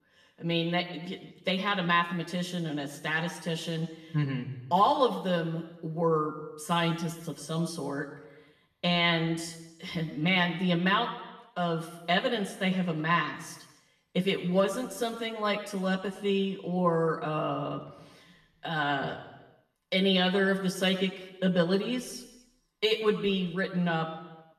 I mean, that, they had a mathematician and a statistician. Mm-hmm. All of them were scientists of some sort. And man, the amount of evidence they have amassed. If it wasn't something like telepathy or uh, uh, any other of the psychic abilities, it would be written up